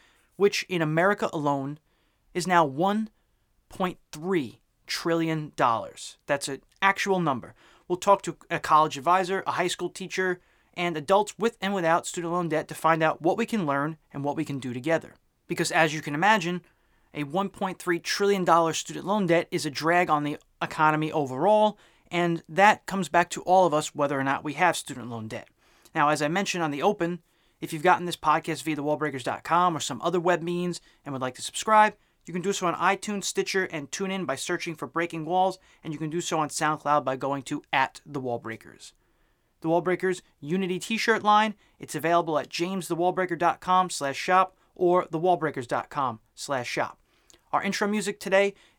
Which in America alone is now $1.3 trillion. That's an actual number. We'll talk to a college advisor, a high school teacher, and adults with and without student loan debt to find out what we can learn and what we can do together. Because as you can imagine, a $1.3 trillion student loan debt is a drag on the economy overall, and that comes back to all of us whether or not we have student loan debt. Now, as I mentioned on the open, if you've gotten this podcast via the Wallbreakers.com or some other web means and would like to subscribe, you can do so on iTunes, Stitcher, and Tune In by searching for breaking walls, and you can do so on SoundCloud by going to at the Wallbreakers. The Wallbreakers Unity T-shirt line, it's available at jamesthewallbreaker.com slash shop or thewallbreakers.com slash shop. Our intro music today